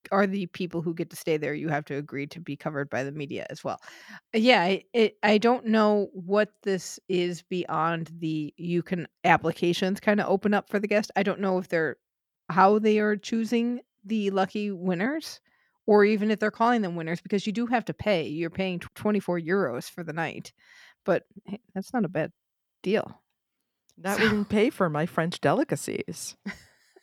are the people who get to stay there you have to agree to be covered by the media as well yeah it, i don't know what this is beyond the you can applications kind of open up for the guest i don't know if they're how they are choosing the lucky winners or even if they're calling them winners because you do have to pay you're paying 24 euros for the night but that's not a bad deal that so. wouldn't pay for my french delicacies